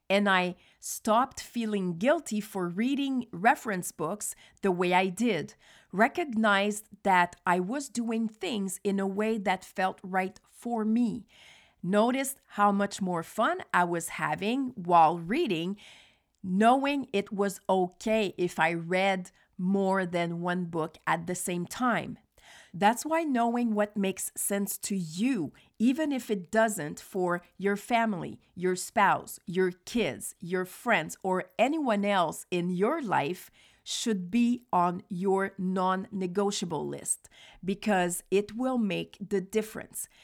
and I stopped feeling guilty for reading reference books the way I did. Recognized that I was doing things in a way that felt right for me. Noticed how much more fun I was having while reading, knowing it was okay if I read. More than one book at the same time. That's why knowing what makes sense to you, even if it doesn't for your family, your spouse, your kids, your friends, or anyone else in your life, should be on your non negotiable list because it will make the difference.